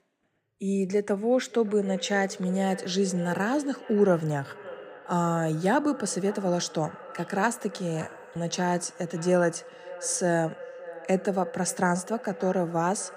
и для того, чтобы начать менять жизнь на разных уровнях, я бы посоветовала что? Как раз-таки начать это делать с этого пространства, которое вас